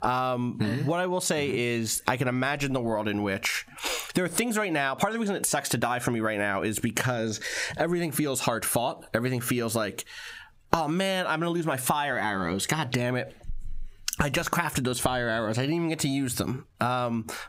um mm-hmm. what i will say mm-hmm. is i can imagine the world in which there are things right now part of the reason it sucks to die for me right now is because everything feels hard fought everything feels like oh man i'm gonna lose my fire arrows god damn it i just crafted those fire arrows i didn't even get to use them um